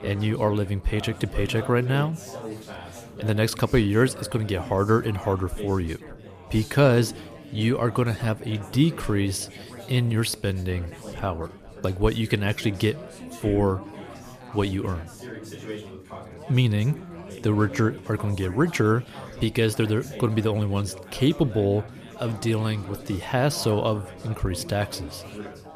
and you are living paycheck to paycheck right now and the next couple of years, it's going to get harder and harder for you because you are going to have a decrease in your spending power, like what you can actually get for what you earn. Meaning, the richer are going to get richer because they're going to be the only ones capable of dealing with the hassle of increased taxes.